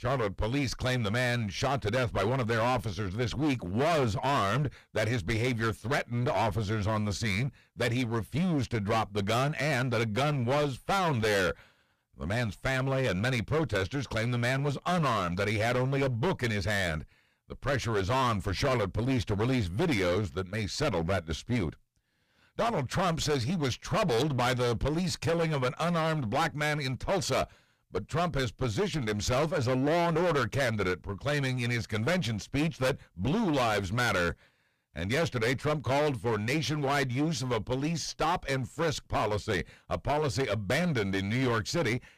police claim the man shot to death by one of their officers this week was armed, that his behavior threatened officers on the scene, that he refused to drop the gun, and that a gun was found there. The man's family and many protesters claim the man was unarmed, that he had only a book in his hand. The pressure is on for Charlotte police to release videos that may settle that dispute. Donald Trump says he was troubled by the police killing of an unarmed black man in Tulsa, but Trump has positioned himself as a law and order candidate, proclaiming in his convention speech that blue lives matter. And yesterday, Trump called for nationwide use of a police stop and frisk policy, a policy abandoned in New York City